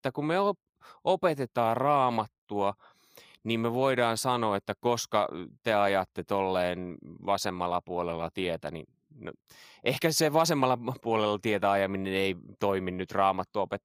kun me op- opetetaan raamattua, niin me voidaan sanoa, että koska te ajatte tolleen vasemmalla puolella tietä, niin no, ehkä se vasemmalla puolella tietä ajaminen ei toimi nyt